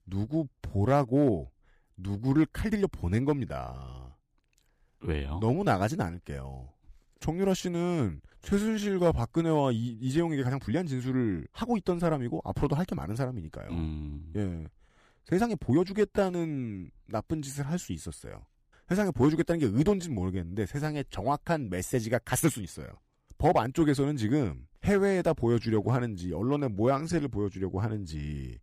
누구 보라고 누구를 칼 들려 보낸 겁니다. 왜요? 너무 나가진 않을게요. 정유라 씨는 최순실과 박근혜와 이재용에게 가장 불리한 진술을 하고 있던 사람이고 앞으로도 할게 많은 사람이니까요. 음... 예. 세상에 보여주겠다는 나쁜 짓을 할수 있었어요. 세상에 보여주겠다는 게 의도인지는 모르겠는데 세상에 정확한 메시지가 갔을 수는 있어요. 법 안쪽에서는 지금 해외에다 보여주려고 하는지 언론의 모양새를 보여주려고 하는지